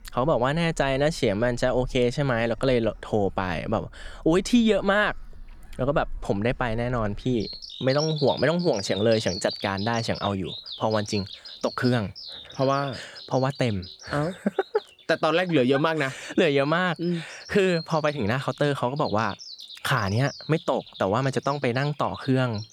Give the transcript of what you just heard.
ขาบอกว่าแน่ใจนะเฉียงมันจะโอเคใช่ไหมเราก็เลยโทรไปแบอโอ้ยที่เยอะมากแล้วก็แบบผมได้ไปแน่นอนพี่ไม่ต้องห่วงไม่ต้องห่วงเฉียงเลยเฉียงจัดการได้เฉียงเอาอยู่พอวันจริงตกเครื่องเพราะว่าเพราะว่าเต็มแต่ตอนแรกเหลือเยอะมากนะเหลือเยอะมากมคือพอไปถึงหน้าเคาน์เตอร์เขาก็บอกว่าขาเนี้ยไม่ตกแต่ว่ามันจะต้องไปนั่งต่อเครื่อง